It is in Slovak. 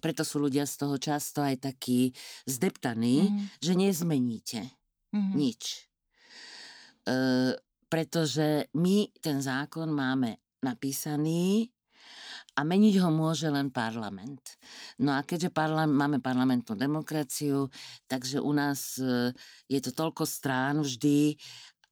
preto sú ľudia z toho často aj takí zdeptaní, mm-hmm. že nezmeníte mm-hmm. nič. E, pretože my ten zákon máme napísaný a meniť ho môže len parlament. No a keďže parla- máme parlamentnú demokraciu, takže u nás e, je to toľko strán vždy